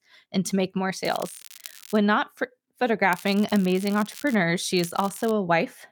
and to make more sales. When not for, Photographing amazing entrepreneurs. She is also a wife,